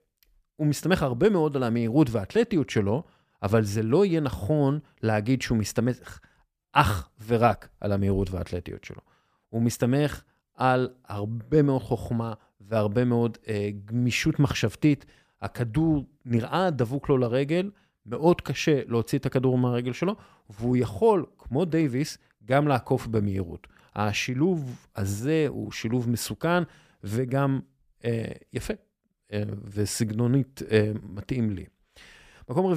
הוא מסתמך הרבה מאוד על המהירות והאתלטיות שלו, אבל זה לא יהיה נכון להגיד שהוא מסתמך אך ורק על המהירות והאתלטיות שלו. הוא מסתמך על הרבה מאוד חוכמה והרבה מאוד אה, גמישות מחשבתית. הכדור נראה דבוק לו לרגל, מאוד קשה להוציא את הכדור מהרגל שלו, והוא יכול, כמו דייוויס, גם לעקוף במהירות. השילוב הזה הוא שילוב מסוכן וגם אה, יפה. וסגנונית מתאים לי. מקום